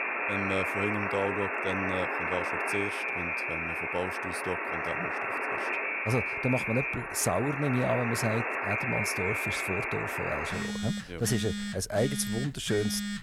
wenn man von hinten im kommt welcher zuerst. und wenn man von baust aus hier, kommt also da macht man nicht sauer, nehme ich an, wenn man sagt, Ädermanns Dorf ist das Vordorf von Welscher Rohr. Das ja. ist ein, ein eigenes, wunderschönes